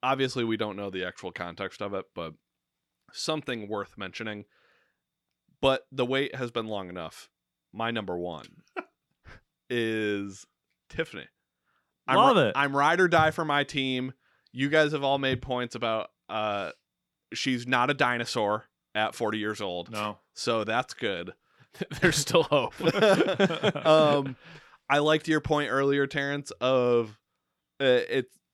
Obviously we don't know the actual context of it, but something worth mentioning. But the wait has been long enough. My number one is Tiffany. I love I'm, it. I'm ride or die for my team. You guys have all made points about, uh, she's not a dinosaur at 40 years old. No. So that's good. There's still hope. um, I liked your point earlier, Terrence of, uh, it,